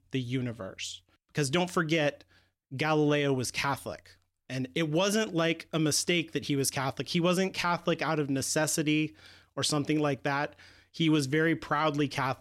the universe. Because don't forget, Galileo was Catholic, and it wasn't like a mistake that he was Catholic. He wasn't Catholic out of necessity, or something like that. He was very proudly